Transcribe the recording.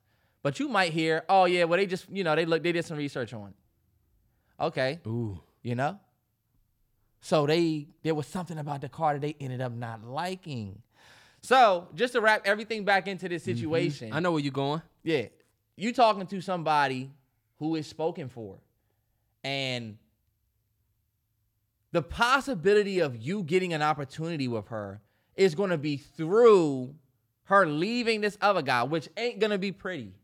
But you might hear, "Oh, yeah. Well, they just you know they looked. They did some research on. it. Okay. Ooh. You know. So they there was something about the car that they ended up not liking." So, just to wrap everything back into this situation. Mm-hmm. I know where you're going. Yeah. You're talking to somebody who is spoken for. And the possibility of you getting an opportunity with her is going to be through her leaving this other guy, which ain't going to be pretty.